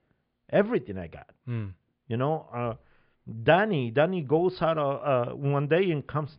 everything i got mm. you know uh danny danny goes out uh, uh one day and comes